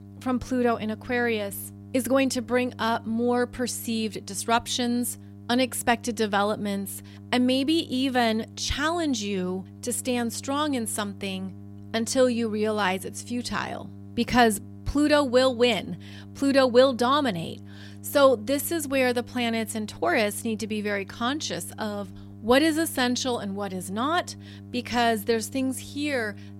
from Pluto in Aquarius. Is going to bring up more perceived disruptions, unexpected developments, and maybe even challenge you to stand strong in something until you realize it's futile because Pluto will win, Pluto will dominate. So, this is where the planets and Taurus need to be very conscious of what is essential and what is not because there's things here